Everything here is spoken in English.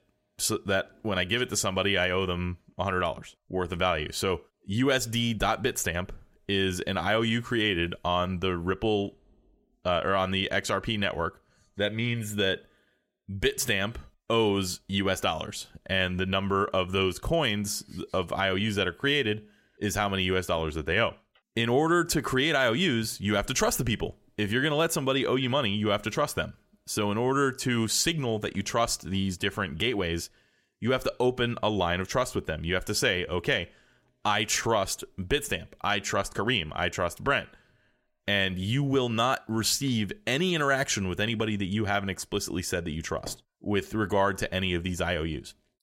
so that when I give it to somebody, I owe them $100 worth of value. So USD.bitstamp Is an IOU created on the Ripple uh, or on the XRP network? That means that Bitstamp owes US dollars. And the number of those coins of IOUs that are created is how many US dollars that they owe. In order to create IOUs, you have to trust the people. If you're going to let somebody owe you money, you have to trust them. So, in order to signal that you trust these different gateways, you have to open a line of trust with them. You have to say, okay, I trust Bitstamp. I trust Kareem. I trust Brent. And you will not receive any interaction with anybody that you haven't explicitly said that you trust with regard to any of these IOUs.